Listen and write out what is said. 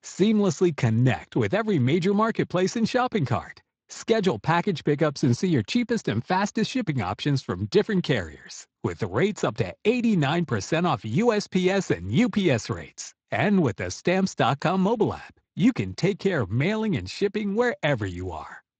seamlessly connect with every major marketplace and shopping cart. Schedule package pickups and see your cheapest and fastest shipping options from different carriers. With rates up to 89% off USPS and UPS rates. And with the Stamps.com mobile app, you can take care of mailing and shipping wherever you are.